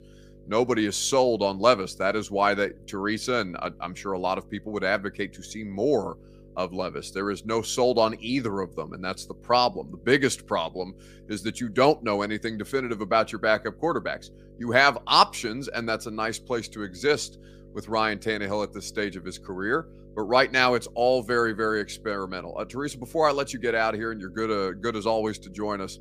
Nobody is sold on Levis. That is why that, Teresa, and I'm sure a lot of people would advocate to see more of Levis. There is no sold on either of them. And that's the problem. The biggest problem is that you don't know anything definitive about your backup quarterbacks. You have options, and that's a nice place to exist with Ryan Tannehill at this stage of his career. But right now, it's all very, very experimental. Uh, Teresa, before I let you get out of here, and you're good, uh, good as always to join us,